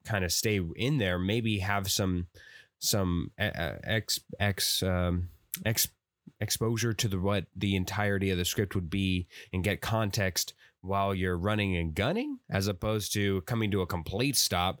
kind of stay in there maybe have some some ex ex, um, ex exposure to the what the entirety of the script would be and get context while you're running and gunning, as opposed to coming to a complete stop